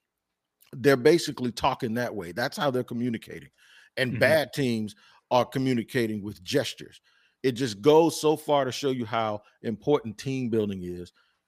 they're basically talking that way that's how they're communicating and mm-hmm. bad teams are communicating with gestures it just goes so far to show you how important team building is,